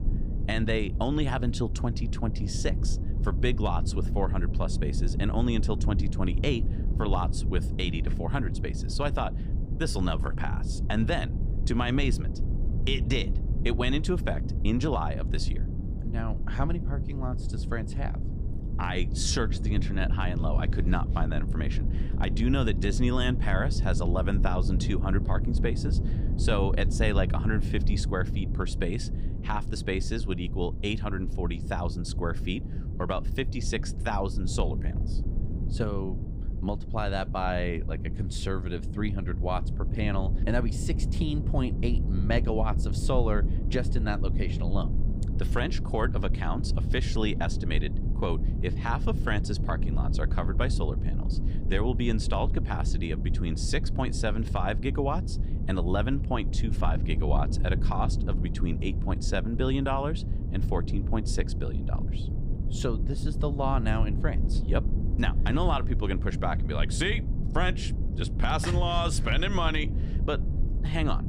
And they only have until 2026 for big lots with 400 plus spaces, and only until 2028 for lots with 80 to 400 spaces. So I thought this will never pass. And then, to my amazement, it did. It went into effect in July of this year. Now, how many parking lots does France have? I searched the internet high and low. I could not find that information. I do know that Disneyland Paris has 11,200 parking spaces. So, at say like 150 square feet per space, half the spaces would equal 840,000 square feet or about 56,000 solar panels. So multiply that by like a conservative 300 watts per panel and that'd be 16.8 megawatts of solar just in that location alone the french court of accounts officially estimated quote if half of france's parking lots are covered by solar panels there will be installed capacity of between 6.75 gigawatts and 11.25 gigawatts at a cost of between $8.7 billion and $14.6 billion so this is the law now in france yep now, I know a lot of people are going to push back and be like, see, French just passing laws, spending money. But hang on.